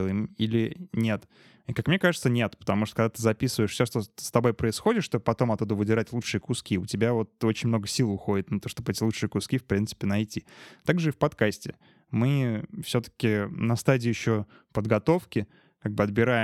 или нет? И как мне кажется, нет, потому что когда ты записываешь все, что с тобой происходит, чтобы потом оттуда выдирать лучшие куски, у тебя вот очень много сил уходит на то, чтобы эти лучшие куски, в принципе, найти. Также и в подкасте. Мы все-таки на стадии еще подготовки, как бы